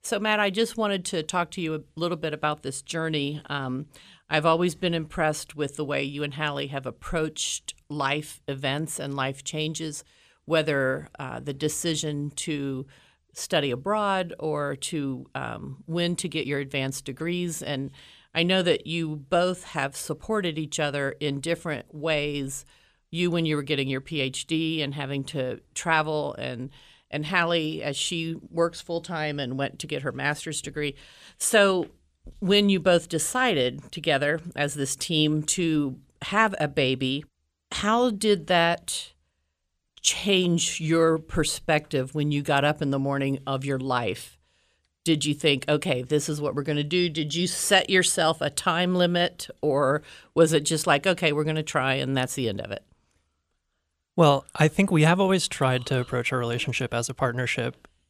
So, Matt, I just wanted to talk to you a little bit about this journey. Um, I've always been impressed with the way you and Hallie have approached life events and life changes, whether uh, the decision to study abroad or to um, when to get your advanced degrees and i know that you both have supported each other in different ways you when you were getting your phd and having to travel and and hallie as she works full-time and went to get her master's degree so when you both decided together as this team to have a baby how did that Change your perspective when you got up in the morning of your life? Did you think, okay, this is what we're going to do? Did you set yourself a time limit or was it just like, okay, we're going to try and that's the end of it? Well, I think we have always tried to approach our relationship as a partnership.